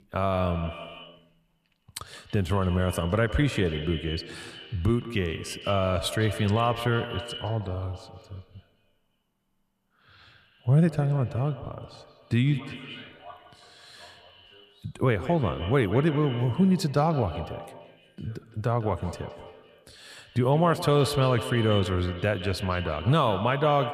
Um, than to run a marathon but i appreciate it boot gaze boot gaze uh strafing lobster it's all dogs it's a... why are they talking about dog paws do you what if there's any walking tips, walking tips? wait hold on wait what, do, what who needs a dog walking tick D- dog walking tip do omar's toes smell like fritos or is that just my dog no my dog